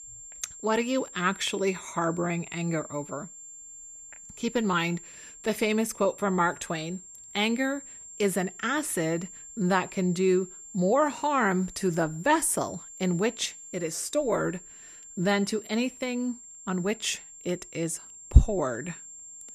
what are you actually harboring anger over? Keep in mind the famous quote from Mark Twain anger is an acid that can do more harm to the vessel in which it is stored than to anything on which it is poured.